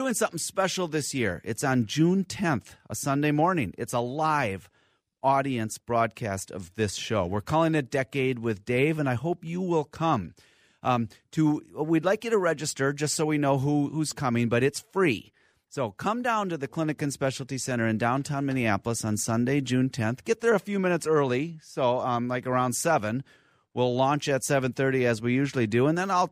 something special this year. It's on June 10th, a Sunday morning. It's a live audience broadcast of this show we're calling it decade with dave and i hope you will come um, to we'd like you to register just so we know who who's coming but it's free so come down to the clinic and specialty center in downtown minneapolis on sunday june 10th get there a few minutes early so um, like around 7 we'll launch at 7.30 as we usually do and then I'll